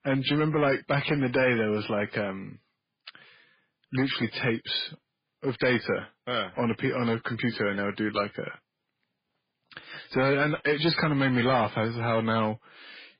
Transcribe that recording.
And do you remember, like, back in the day, there was like um. Literally tapes of data uh. on a on a computer, and I would do like a. So and it just kind of made me laugh as how now,